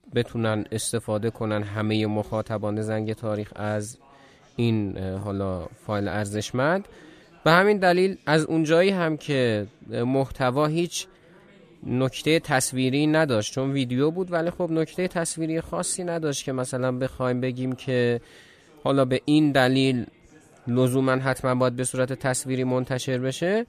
بتونن استفاده کنن همه مخاطبان زنگ تاریخ از این حالا فایل ارزشمند به همین دلیل از اونجایی هم که محتوا هیچ نکته تصویری نداشت چون ویدیو بود ولی خب نکته تصویری خاصی نداشت که مثلا بخوایم بگیم که حالا به این دلیل لزوما حتما باید به صورت تصویری منتشر بشه